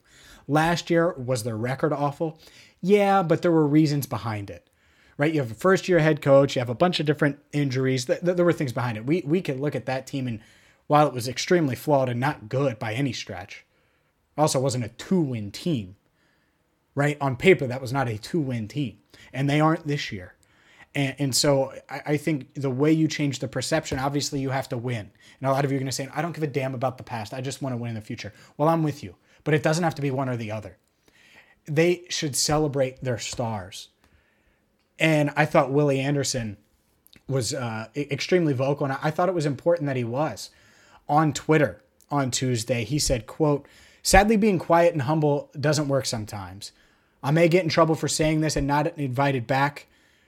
Last year, was the record awful? Yeah, but there were reasons behind it, right? You have a first year head coach, you have a bunch of different injuries. There were things behind it. We could look at that team, and while it was extremely flawed and not good by any stretch, also wasn't a two win team, right? On paper, that was not a two win team. And they aren't this year and so i think the way you change the perception obviously you have to win and a lot of you are going to say i don't give a damn about the past i just want to win in the future well i'm with you but it doesn't have to be one or the other they should celebrate their stars and i thought willie anderson was uh, extremely vocal and i thought it was important that he was on twitter on tuesday he said quote sadly being quiet and humble doesn't work sometimes i may get in trouble for saying this and not invited back